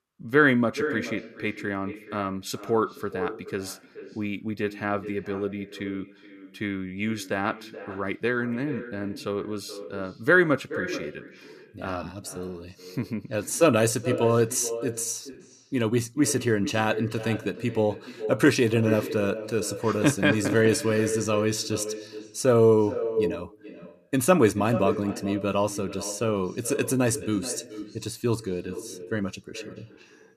very much appreciate Patreon, um, support for that because we, we did have the ability to, to use that right there. And then, and, and so it was, uh, very much appreciated. Yeah, um, absolutely. yeah, it's so nice that people it's, it's, you know, we, we sit here and chat and to think that people appreciate it enough to, to support us in these various ways is always just so, you know, in some ways mind boggling to me, but also just so it's, it's a nice boost. It just feels good. It's very much appreciated